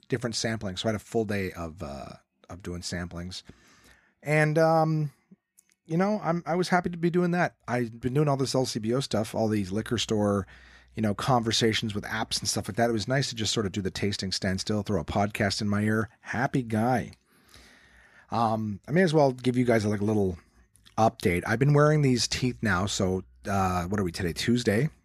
different samplings, so I had a full day of uh, of doing samplings, and. Um, you know, I'm, I was happy to be doing that. I've been doing all this LCBO stuff, all these liquor store, you know, conversations with apps and stuff like that. It was nice to just sort of do the tasting standstill, throw a podcast in my ear. Happy guy. Um, I may as well give you guys like a little update. I've been wearing these teeth now. So, uh, what are we today? Tuesday.